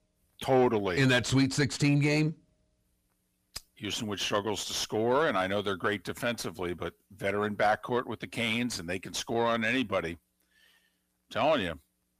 totally in that Sweet Sixteen game. Houston which struggles to score, and I know they're great defensively, but veteran backcourt with the Canes, and they can score on anybody. I'm telling